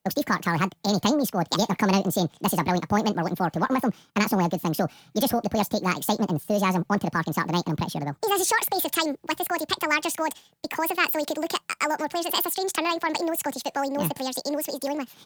Steve Clark's hardly had any time with his squad. Yep. Yet they're coming out and saying this is a brilliant appointment. We're looking forward to working with them, and that's only a good thing. So you just hope the players take that excitement and enthusiasm onto the park and start Saturday night, and I'm pretty sure they will. He's had a short space of time with the squad. He picked a larger squad because of that so he could look at a lot more players it's, it's a strange turnaround for him but he knows scottish football he knows yeah. the players he, he knows what he's dealing with